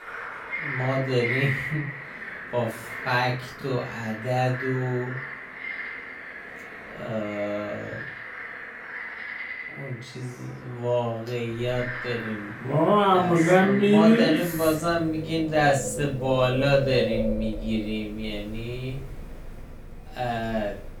ما داریم با فکت و عدد و اون چیز واقعیات داریم ما, ما داریم بازم میگیم دست بالا داریم میگیریم یعنی